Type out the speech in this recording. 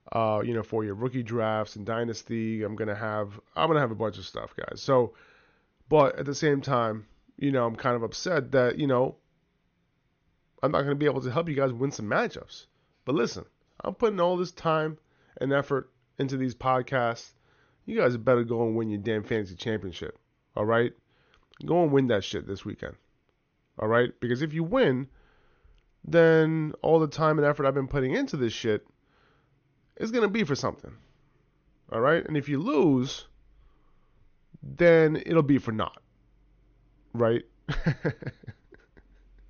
uh you know for your rookie drafts and dynasty I'm going to have I'm going to have a bunch of stuff guys so but at the same time, you know, I'm kind of upset that, you know, I'm not going to be able to help you guys win some matchups. But listen, I'm putting all this time and effort into these podcasts. You guys better go and win your damn fantasy championship. All right? Go and win that shit this weekend. All right? Because if you win, then all the time and effort I've been putting into this shit is going to be for something. All right? And if you lose. Then it'll be for naught, right?